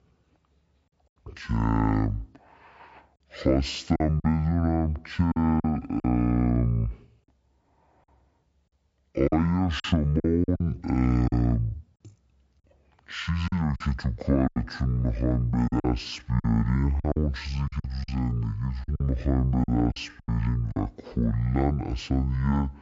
که خواستم بدونم که آیا شما اون چیزی رو که تو کارتون میخواین به دست بیارین همون چیزی که تو زندگیتون میخواین به دست بیارین و کلا اصلا یه